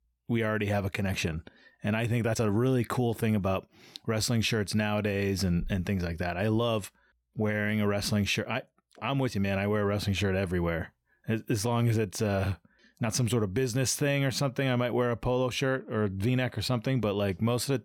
we already have a connection. And I think that's a really cool thing about wrestling shirts nowadays and, and things like that. I love wearing a wrestling shirt. I, I'm with you, man. I wear a wrestling shirt everywhere. As, as long as it's uh, not some sort of business thing or something, I might wear a polo shirt or v neck or something, but like most of the